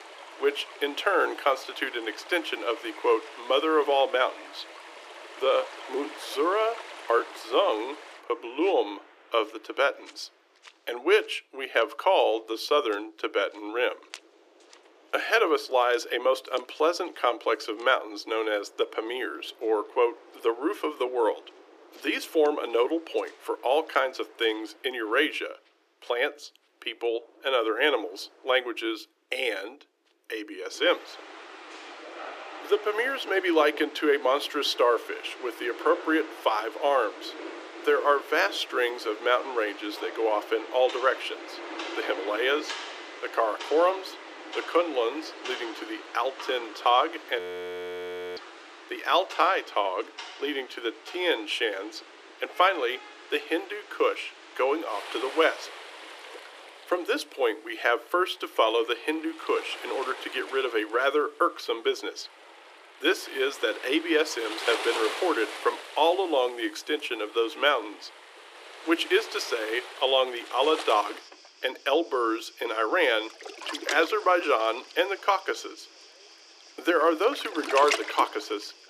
which in turn constitute an extension of the, quote, mother of all mountains, the Mutsura Artzung Pabluum of the Tibetans, and which we have called the southern Tibetan Rim. Ahead of us lies a most unpleasant complex of mountains known as the Pamirs, or, quote, the roof of the world. These form a nodal point for all kinds of things in Eurasia plants, people, and other animals, languages, and ABSMs. The Pamirs may be likened to a monstrous starfish with the appropriate five arms. There are vast strings of mountain ranges that go off in all directions the Himalayas, the Karakorams, the Kunluns, leading to the Altin Tog and the Altai Tog, leading to the Tian Shans, and finally, the Hindu Kush, going off to the west. From this point, we have first to follow the Hindu Kush in order to get rid of a rather irksome business. This is that ABSMs have been reported from all along the extension of those mountains, which is to say, along the Aladog and Elburz in Iran, to Azerbaijan and the Caucasus. There are those who regard the Caucasus